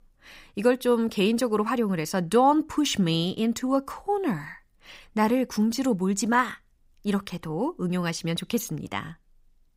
이걸 좀 개인적으로 활용을 해서 "Don't push me into a corner." 나를 궁지로 몰지 마 이렇게도 응용하시면 좋겠습니다.